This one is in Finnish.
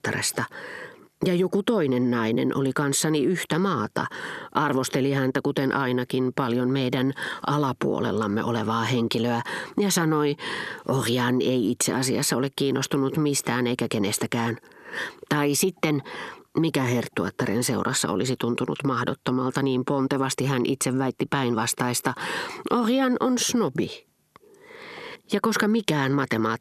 Ja joku toinen nainen oli kanssani yhtä maata, arvosteli häntä kuten ainakin paljon meidän alapuolellamme olevaa henkilöä ja sanoi, ohjaan ei itse asiassa ole kiinnostunut mistään eikä kenestäkään. Tai sitten, mikä herttuattaren seurassa olisi tuntunut mahdottomalta, niin pontevasti hän itse väitti päinvastaista, ohjan on snobi. Ja koska mikään